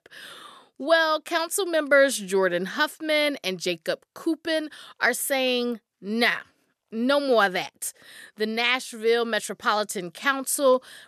Well, council members Jordan Huffman and Jacob Coopin are saying, nah no more of that the nashville metropolitan council